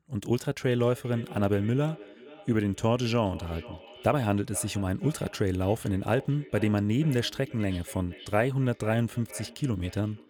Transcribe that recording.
und Ultratrail-Läuferin Annabelle Müller über den Tour de Jean unterhalten. Dabei handelt es sich um einen Ultratrail-Lauf in den Alpen, bei dem man neben der Streckenlänge von 353 Kilometern